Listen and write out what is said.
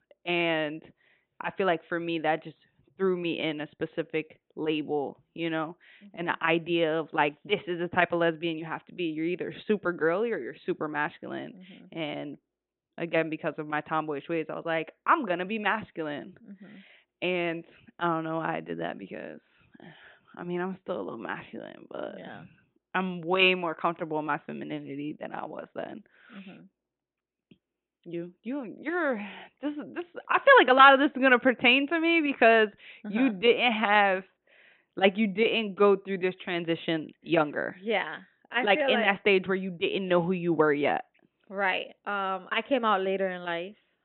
and I feel like for me that just Threw me in a specific label, you know, mm-hmm. and the idea of like, this is the type of lesbian you have to be. You're either super girly or you're super masculine. Mm-hmm. And again, because of my tomboyish ways, I was like, I'm gonna be masculine. Mm-hmm. And I don't know why I did that because I mean, I'm still a little masculine, but yeah. I'm way more comfortable in my femininity than I was then. Mm-hmm. You, you, you're. This, this. I feel like a lot of this is gonna pertain to me because uh-huh. you didn't have, like, you didn't go through this transition younger. Yeah, I like feel in like, that stage where you didn't know who you were yet. Right. Um, I came out later in life.